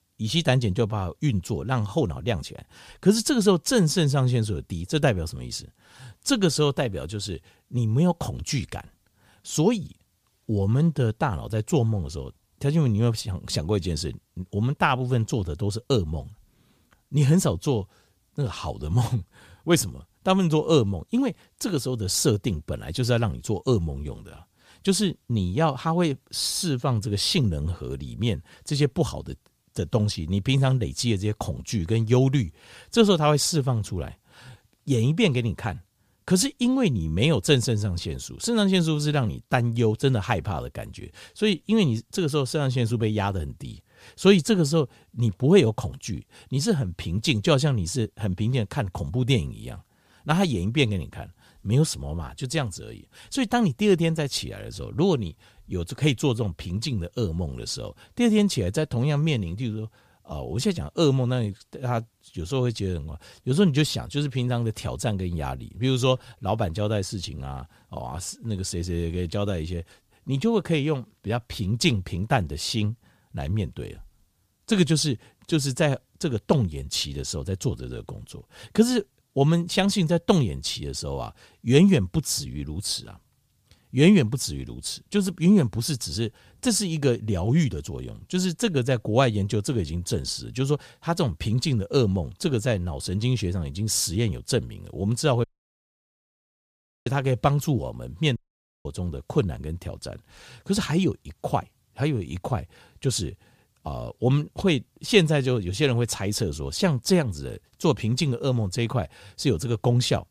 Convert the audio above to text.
乙烯胆碱就要把它运作让后脑亮起来，可是这个时候正肾上腺素的低，这代表什么意思？这个时候代表就是你没有恐惧感，所以我们的大脑在做梦的时候，条庆文，你有没有想想过一件事？我们大部分做的都是噩梦，你很少做那个好的梦，为什么？大部分做噩梦，因为这个时候的设定本来就是要让你做噩梦用的，就是你要它会释放这个性能和里面这些不好的。的东西，你平常累积的这些恐惧跟忧虑，这個、时候他会释放出来，演一遍给你看。可是因为你没有正肾上腺素，肾上腺素是让你担忧、真的害怕的感觉，所以因为你这个时候肾上腺素被压得很低，所以这个时候你不会有恐惧，你是很平静，就好像你是很平静看恐怖电影一样。那他演一遍给你看，没有什么嘛，就这样子而已。所以当你第二天再起来的时候，如果你有可以做这种平静的噩梦的时候，第二天起来，在同样面临，就是说，啊，我现在讲噩梦，那他有时候会觉得什么？有时候你就想，就是平常的挑战跟压力，比如说老板交代事情啊，哦啊，那个谁谁以交代一些，你就会可以用比较平静、平淡的心来面对了。这个就是就是在这个动眼期的时候在做着这个工作。可是我们相信，在动眼期的时候啊，远远不止于如此啊。远远不止于如此，就是远远不是只是，这是一个疗愈的作用，就是这个在国外研究，这个已经证实，就是说他这种平静的噩梦，这个在脑神经学上已经实验有证明了，我们知道会且它可以帮助我们面中的困难跟挑战。可是还有一块，还有一块就是，呃，我们会现在就有些人会猜测说，像这样子的做平静的噩梦这一块是有这个功效